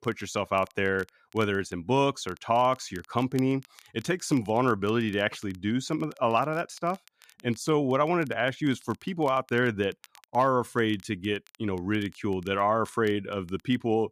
put yourself out there, whether it's in books or talks, your company. It takes some vulnerability to actually do some of, a lot of that stuff. And so, what I wanted to ask you is for people out there that are afraid to get you know ridiculed that are afraid of the people